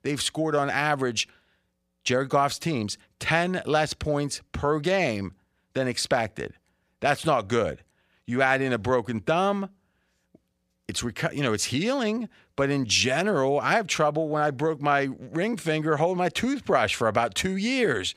they've scored on average Jared Goff's teams, 10 less points per game than expected. That's not good. You add in a broken thumb, it's you know it's healing, but in general, I have trouble when I broke my ring finger holding my toothbrush for about 2 years.